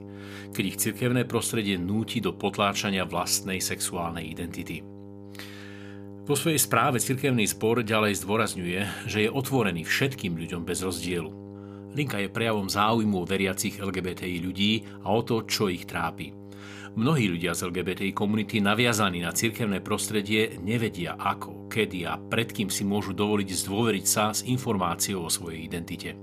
keď ich cirkevné prostredie núti do potláčania vlastnej sexuálnej identity. Po svojej správe cirkevný zbor ďalej zdôrazňuje, že je otvorený všetkým ľuďom bez rozdielu. Linka je prejavom záujmu o veriacich LGBTI ľudí a o to, čo ich trápi. Mnohí ľudia z LGBTI komunity naviazaní na cirkevné prostredie nevedia ako, kedy a pred kým si môžu dovoliť zdôveriť sa s informáciou o svojej identite.